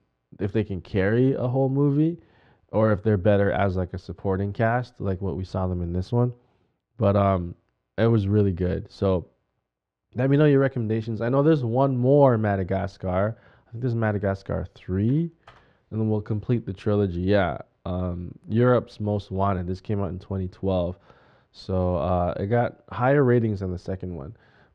if they can carry a whole movie or if they're better as like a supporting cast, like what we saw them in this one. But um it was really good. So let me know your recommendations. I know there's one more Madagascar. I think there's Madagascar 3. And then we'll complete the trilogy. Yeah. Um, Europe's Most Wanted. This came out in 2012. So uh it got higher ratings than the second one